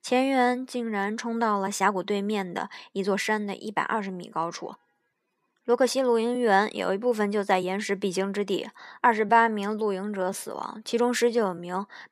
前缘竟然冲到了峡谷对面的一座山的一百二十米高处。罗克西露营园有一部分就在岩石必经之地，二十八名露营者死亡，其中十九名